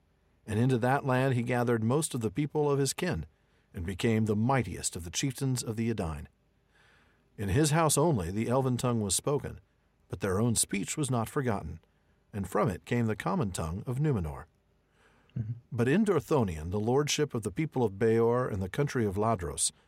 and into that land he gathered most of the people of his kin, and became the mightiest of the chieftains of the Edain. In his house only the elven tongue was spoken, but their own speech was not forgotten, and from it came the common tongue of Numenor. Mm-hmm. But in Dorthonion the lordship of the people of Beor and the country of Ladros